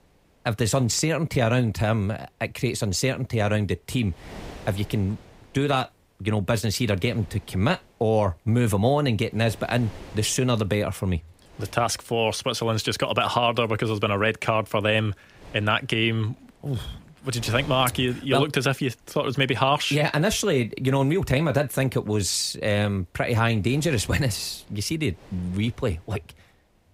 there's uncertainty around him, it creates uncertainty around the team. if you can do that, you know, business either get him to commit or move him on and get this. but the sooner, the better for me. the task for switzerland's just got a bit harder because there's been a red card for them in that game. What did you think Mark You, you well, looked as if you Thought it was maybe harsh Yeah initially You know in real time I did think it was um, Pretty high and dangerous When it's You see the replay